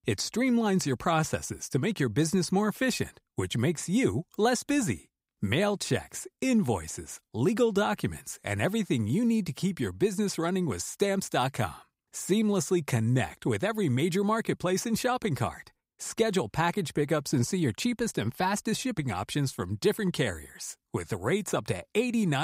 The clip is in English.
It streamlines your processes to make your business more efficient, which makes you less busy. Mail checks, invoices, legal documents, and everything you need to keep your business running with Stamps.com seamlessly connect with every major marketplace and shopping cart. Schedule package pickups and see your cheapest and fastest shipping options from different carriers. With rates up to